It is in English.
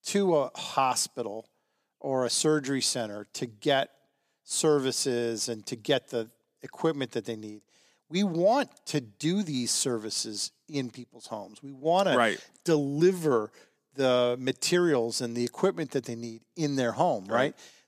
to a hospital or a surgery center to get services and to get the equipment that they need. We want to do these services in people's homes. We wanna deliver the materials and the equipment that they need in their home right? right